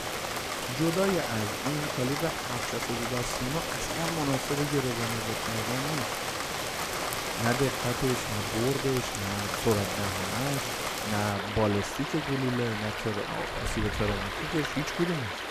جدای از اون کالیبر 762 در 39 اصلا مناسب گروگان آزاد کردن نیست نه دقتش نه بردش نه سرعت دهانش نه بالستیک گلوله نه ترو... آسیب تروماتیکش هیچ کدومش